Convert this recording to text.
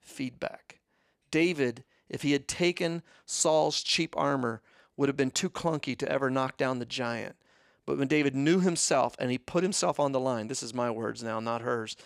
feedback. David, if he had taken Saul's cheap armor, would have been too clunky to ever knock down the giant. But when David knew himself and he put himself on the line, this is my words now, not hers,